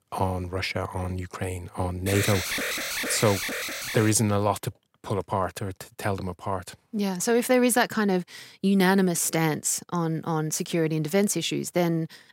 on Russia, on Ukraine, on NATO. So there isn't a lot to Pull apart, or to tell them apart. Yeah. So, if there is that kind of unanimous stance on on security and defence issues, then